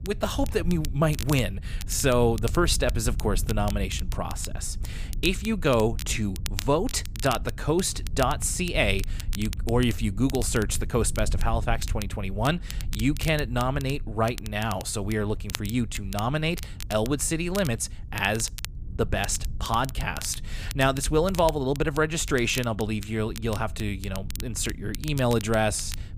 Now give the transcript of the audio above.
with the hope that we might win so the first step is of course the nomination process if you go to vote.thecoast.ca you or if you google search the coast best of halifax 2021 you can nominate right now so we are looking for you to nominate elwood city limits as the best podcast. Now this will involve a little bit of registration. I believe you'll you'll have to, you know, insert your email address.